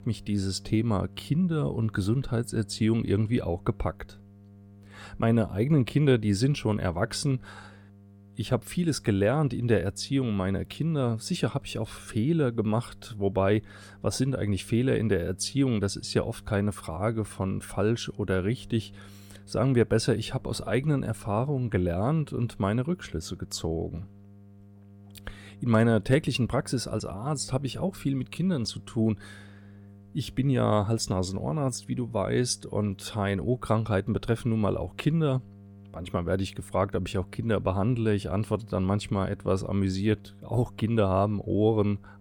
mich dieses Thema Kinder und Gesundheitserziehung irgendwie auch gepackt. Meine eigenen Kinder, die sind schon erwachsen, ich habe vieles gelernt in der Erziehung meiner Kinder. Sicher habe ich auch Fehler gemacht. Wobei, was sind eigentlich Fehler in der Erziehung? Das ist ja oft keine Frage von falsch oder richtig. Sagen wir besser, ich habe aus eigenen Erfahrungen gelernt und meine Rückschlüsse gezogen. In meiner täglichen Praxis als Arzt habe ich auch viel mit Kindern zu tun. Ich bin ja Hals-Nasen-Ohrenarzt, wie du weißt, und HNO-Krankheiten betreffen nun mal auch Kinder. Manchmal werde ich gefragt, ob ich auch Kinder behandle. Ich antworte dann manchmal etwas amüsiert. Auch Kinder haben Ohren,